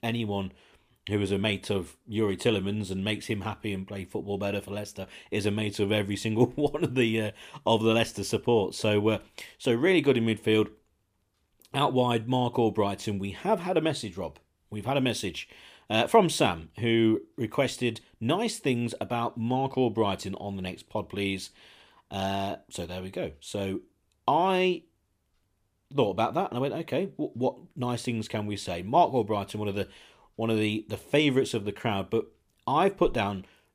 anyone who is a mate of Yuri Tilleman's and makes him happy and play football better for Leicester is a mate of every single one of the uh, of the Leicester support. So uh, so really good in midfield. Out wide, Mark Albrighton. We have had a message, Rob. We've had a message. Uh, from sam who requested nice things about mark Albrighton on the next pod please uh, so there we go so i thought about that and i went okay what, what nice things can we say mark orbrighton one of the one of the the favorites of the crowd but i've put down